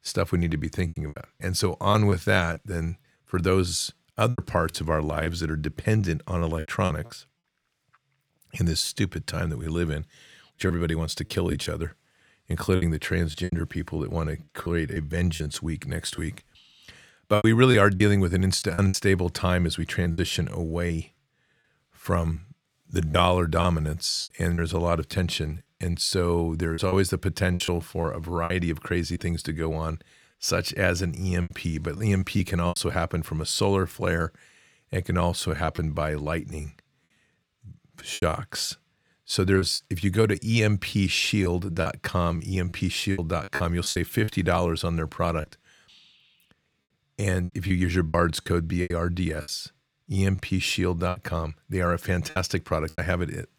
stuff we need to be thinking about and so on with that then for those other parts of our lives that are dependent on electronics in this stupid time that we live in which everybody wants to kill each other including the transgender people that want to create a vengeance week next week. But we really are dealing with an insta- unstable time as we transition away from the dollar dominance and there's a lot of tension and so there's always the potential for a variety of crazy things to go on such as an EMP but EMP can also happen from a solar flare and it can also happen by lightning shocks. So there's if you go to empshield.com empshield.com you'll save $50 on their product and if you use your bard's code BARDS empshield.com they are a fantastic product I have it